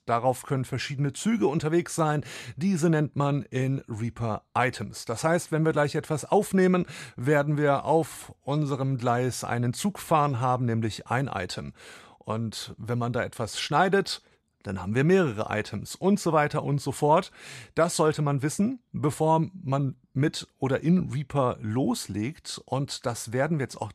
Darauf können verschiedene Züge unterwegs sein. Diese nennt man in Reaper Items. Das heißt, wenn wir gleich etwas aufnehmen, werden wir auf unserem Gleis einen Zug fahren haben, nämlich ein Item. Und wenn man da etwas schneidet, dann haben wir mehrere Items und so weiter und so fort. Das sollte man wissen, bevor man mit oder in Reaper loslegt. Und das werden wir jetzt